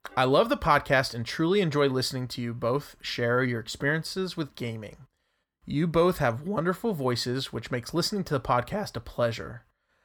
I love the podcast and truly enjoy listening to you both share your experiences with gaming. You both have wonderful voices, which makes listening to the podcast a pleasure